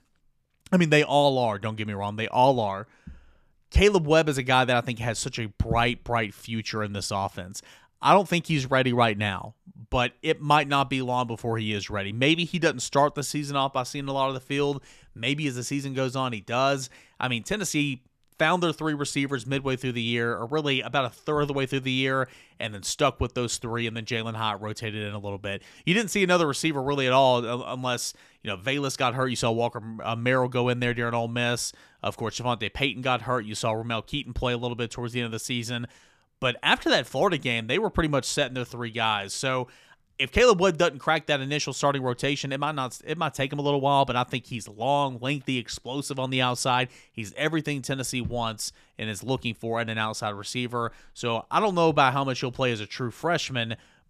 i mean they all are don't get me wrong they all are caleb webb is a guy that i think has such a bright bright future in this offense i don't think he's ready right now but it might not be long before he is ready maybe he doesn't start the season off by seeing a lot of the field maybe as the season goes on he does i mean tennessee Found their three receivers midway through the year, or really about a third of the way through the year, and then stuck with those three. And then Jalen Hot rotated in a little bit. You didn't see another receiver really at all, unless you know. Velas got hurt. You saw Walker Merrill go in there during all Miss. Of course, Javante Payton got hurt. You saw Romel Keaton play a little bit towards the end of the season. But after that Florida game, they were pretty much set in their three guys. So. If Caleb Wood doesn't crack that initial starting rotation, it might not. It might take him a little while, but I think he's long, lengthy, explosive on the outside. He's everything Tennessee wants and is looking for in an outside receiver. So I don't know about how much he'll play as a true freshman,